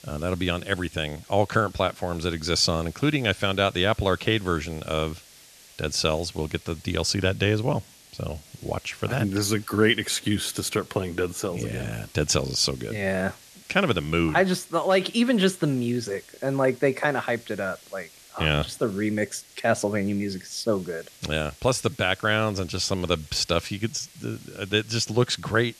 Uh That'll be on everything, all current platforms that exists on, including I found out the Apple Arcade version of Dead Cells will get the DLC that day as well. So watch for that. I mean, this is a great excuse to start playing Dead Cells yeah, again. Yeah, Dead Cells is so good. Yeah, kind of in the mood. I just thought, like even just the music, and like they kind of hyped it up, like. Um, yeah. just the remixed Castlevania music is so good. Yeah, plus the backgrounds and just some of the stuff you could—that uh, just looks great.